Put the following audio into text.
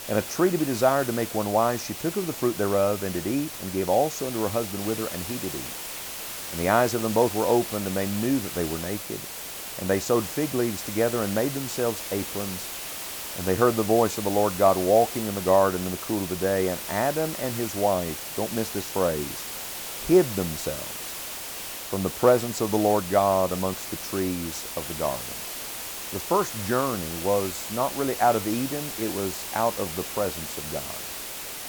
and a tree to be desired to make one wise, she took of the fruit thereof, and did eat, and gave also unto her husband with her, and he did eat. And the eyes of them both were opened, and they knew that they were naked. And they sewed fig leaves together, and made themselves aprons. And they heard the voice of the Lord God walking in the garden in the cool of the day, and Adam and his wife, don't miss this phrase, hid themselves from the presence of the Lord God amongst the trees of the garden. The first journey was not really out of Eden, it was out of the presence of God.